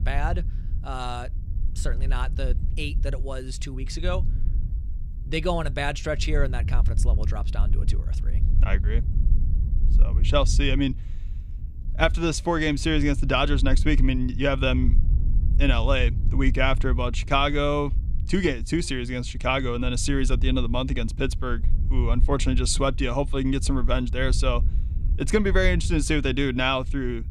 bad uh, certainly not the eight that it was two weeks ago. They go on a bad stretch here and that confidence level drops down to a two or a three. I agree. So we shall see. I mean, after this four game series against the Dodgers next week, I mean you have them in LA the week after about Chicago, two games two series against Chicago, and then a series at the end of the month against Pittsburgh, who unfortunately just swept you. Hopefully you can get some revenge there. So it's gonna be very interesting to see what they do now through